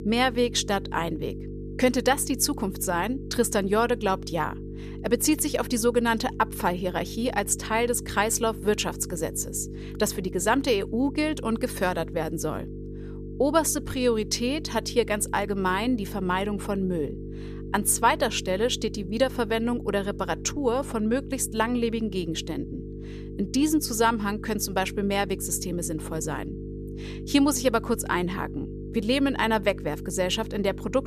Mehrweg statt Einweg. Könnte das die Zukunft sein? Tristan Jorde glaubt ja. Er bezieht sich auf die sogenannte Abfallhierarchie als Teil des Kreislaufwirtschaftsgesetzes, das für die gesamte EU gilt und gefördert werden soll. Oberste Priorität hat hier ganz allgemein die Vermeidung von Müll. An zweiter Stelle steht die Wiederverwendung oder Reparatur von möglichst langlebigen Gegenständen. In diesem Zusammenhang können zum Beispiel Mehrwegsysteme sinnvoll sein. Hier muss ich aber kurz einhaken. Wir leben in einer Wegwerfgesellschaft, in der